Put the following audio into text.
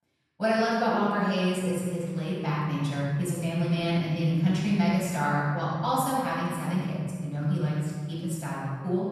What I love about Walker Hayes is his laid-back nature. He's a family man and being a country megastar while also having 7 kids, you know he likes to keep his style cool